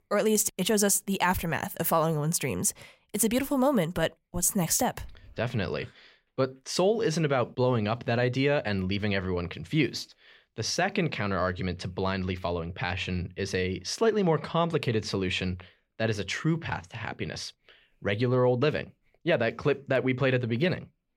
or at least it shows us the aftermath of following one's dreams. It's a beautiful moment, but what's the next step? Definitely. But Soul isn't about blowing up that idea and leaving everyone confused. The second counter argument to blindly following passion is a slightly more complicated solution that is a true path to happiness regular old living. Yeah, that clip that we played at the beginning.